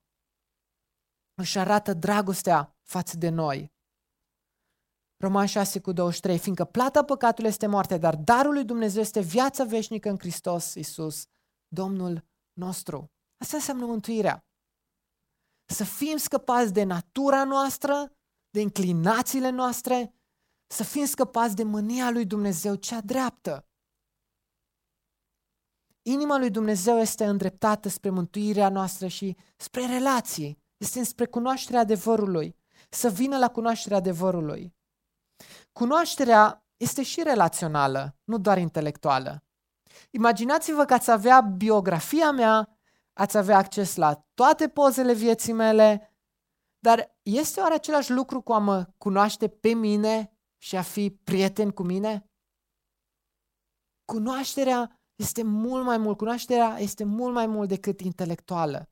își arată dragostea față de noi. Roman 6 cu 23, fiindcă plata păcatului este moarte, dar darul lui Dumnezeu este viața veșnică în Hristos Iisus, Domnul nostru. Asta înseamnă mântuirea. Să fim scăpați de natura noastră, de inclinațiile noastre, să fim scăpați de mânia lui Dumnezeu cea dreaptă. Inima lui Dumnezeu este îndreptată spre mântuirea noastră și spre relații, este spre cunoașterea adevărului, să vină la cunoașterea adevărului. Cunoașterea este și relațională, nu doar intelectuală. Imaginați-vă că ați avea biografia mea, ați avea acces la toate pozele vieții mele, dar este oare același lucru cu a mă cunoaște pe mine și a fi prieten cu mine? Cunoașterea este mult mai mult, cunoașterea este mult mai mult decât intelectuală.